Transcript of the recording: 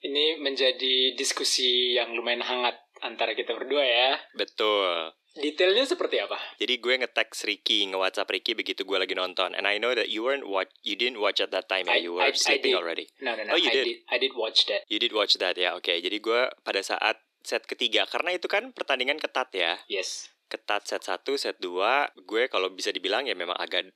Ini menjadi diskusi yang lumayan hangat. Antara kita berdua ya Betul Detailnya seperti apa? Jadi gue nge-text Ricky Nge-WhatsApp Ricky Begitu gue lagi nonton And I know that you weren't watch You didn't watch at that time ya yeah? You were I, sleeping I did. already No no no oh, you I did. did watch that You did watch that ya yeah, Oke okay. jadi gue pada saat set ketiga Karena itu kan pertandingan ketat ya yeah? Yes ketat set 1, set 2 gue kalau bisa dibilang ya memang agak